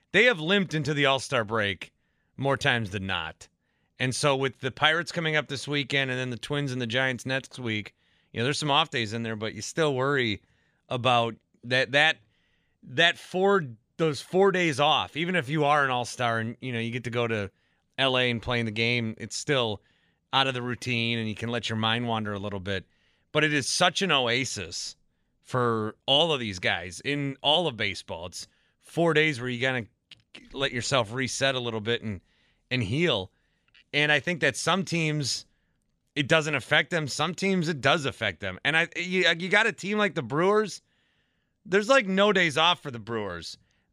They have limped into the All Star break more times than not, and so with the Pirates coming up this weekend, and then the Twins and the Giants next week, you know there's some off days in there, but you still worry about that that that four those four days off. Even if you are an All Star and you know you get to go to L A. and play in the game, it's still out of the routine, and you can let your mind wander a little bit. But it is such an oasis for all of these guys in all of baseball. It's four days where you gotta let yourself reset a little bit and, and heal and i think that some teams it doesn't affect them some teams it does affect them and i you, you got a team like the brewers there's like no days off for the brewers